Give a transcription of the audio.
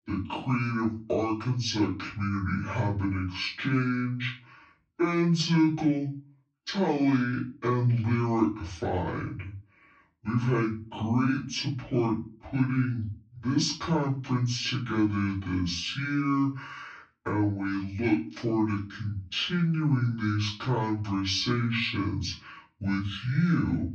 the Creative Arkansas Community Hub and Exchange, Ben Zugel. Tully and Lyric Find. We've had great support putting this conference together this year and we look forward to continuing these conversations with you